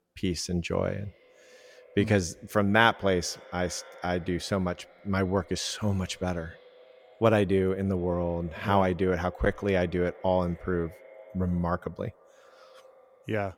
peace and joy and because mm-hmm. from that place I, I do so much my work is so much better what i do in the world how yeah. i do it how quickly i do it all improve remarkably yeah